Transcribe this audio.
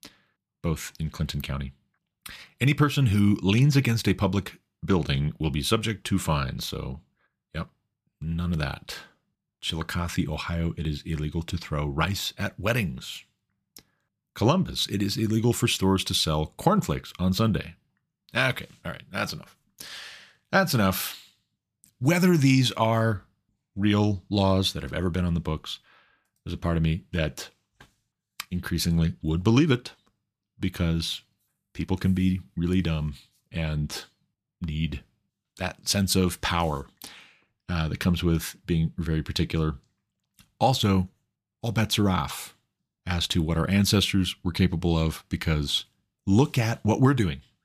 both in Clinton County. Any person who leans against a public building will be subject to fines. So, yep, none of that. Chillicothe, Ohio, it is illegal to throw rice at weddings. Columbus, it is illegal for stores to sell cornflakes on Sunday. Okay, all right, that's enough. That's enough. Whether these are Real laws that have ever been on the books. There's a part of me that increasingly would believe it because people can be really dumb and need that sense of power uh, that comes with being very particular. Also, all bets are off as to what our ancestors were capable of because look at what we're doing.